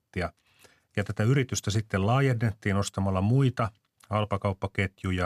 Ja tätä yritystä sitten laajennettiin ostamalla muita halpakauppaketjuja,